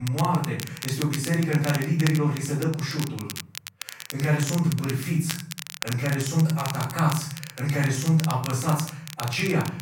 moarte este o biserică în care liderilor li se dă cu șutul, în care sunt bârfiți în care sunt atacați, în care sunt apăsați, aceea